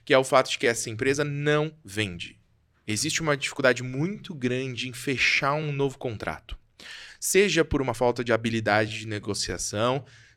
que é o fato de que essa empresa não vende. Existe uma dificuldade muito grande em fechar um novo contrato, seja por uma falta de habilidade de negociação,